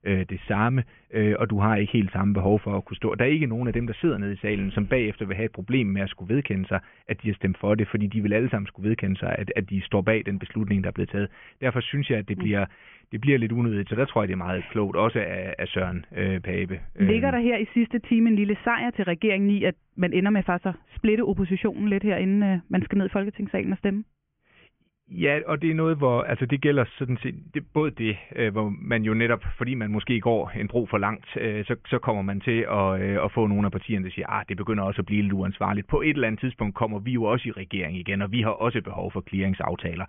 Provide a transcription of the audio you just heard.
det samme, og du har ikke helt samme behov for at kunne stå. Der er ikke nogen af dem, der sidder nede i salen, som bagefter vil have et problem med at skulle vedkende sig, at de har stemt for det, fordi de vil alle sammen skulle vedkende sig, at de står bag den beslutning, der er blevet taget. Derfor synes jeg, at det bliver, det bliver lidt unødigt. Så der tror jeg, det er meget klogt også af Søren øh, Pape. Ligger der her i sidste time en lille sejr til regeringen i, at man ender med faktisk at splitte oppositionen lidt her, inden man skal ned i Folketingssalen og stemme? Ja, og det er noget, hvor altså det gælder sådan set det, både det, hvor man jo netop, fordi man måske går en bro for langt, så, så kommer man til at, at få nogle af partierne, der siger, at det begynder også at blive lidt uansvarligt. På et eller andet tidspunkt kommer vi jo også i regering igen, og vi har også behov for clearingsaftaler.